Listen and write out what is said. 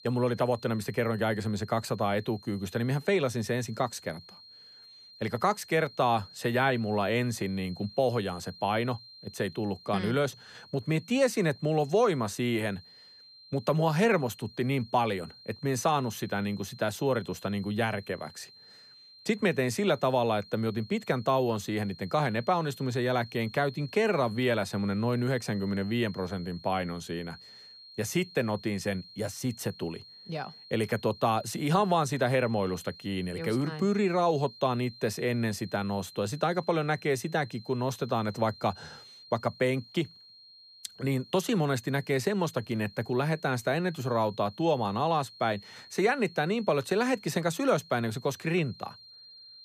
Ja mulla oli tavoitteena, mistä kerroinkin aikaisemmin se 200 etukyykystä, niin mehän feilasin se ensin kaksi kertaa. Eli kaksi kertaa se jäi mulla ensin niin kuin pohjaan se paino, että se ei tullutkaan mm. ylös. Mutta mä tiesin, että mulla on voima siihen, mutta mua hermostutti niin paljon, että mä en saanut sitä, niin kuin sitä suoritusta niin kuin järkeväksi. Sitten mä tein sillä tavalla, että minä otin pitkän tauon siihen niiden kahden epäonnistumisen jälkeen. Käytin kerran vielä semmoinen noin 95 prosentin painon siinä. Ja sitten otin sen ja sitten se tuli. Yeah. Eli tota, ihan vaan sitä hermoilusta kiinni. It Eli pyri rauhoittamaan itse ennen sitä nostoa. Ja sit aika paljon näkee sitäkin, kun nostetaan, että vaikka, vaikka penkki, niin tosi monesti näkee semmoistakin, että kun lähdetään sitä ennätysrautaa tuomaan alaspäin, se jännittää niin paljon, että se lähetkin sen kanssa ylöspäin, niin kun se koski rintaa.